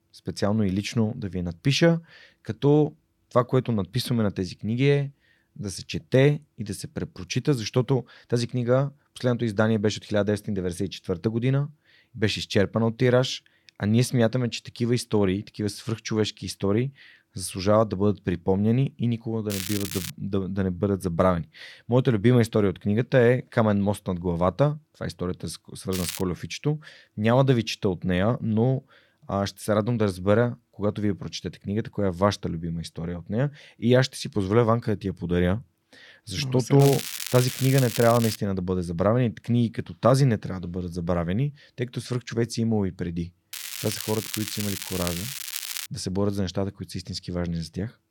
специално и лично да ви надпиша, като това, което надписваме на тези книги е да се чете и да се препрочита, защото тази книга, последното издание беше от 1994 година, беше изчерпана от тираж, а ние смятаме, че такива истории, такива свръхчовешки истории, заслужават да бъдат припомнени и никога да не, биват, да, да, да, не бъдат забравени. Моята любима история от книгата е Камен мост над главата. Това история е историята, свързана с Колеофичето. Няма да ви чета от нея, но а, ще се радвам да разбера, когато вие прочетете книгата, коя е вашата любима история от нея. И аз ще си позволя Ванка да ти я подаря, защото тази книга не трябва наистина да бъде забравена. Книги като тази не трябва да бъдат забравени, тъй като свръхчовеци е имал и преди. Това са хората, които са имали коража да се борят за нещата, които са истински важни за тях.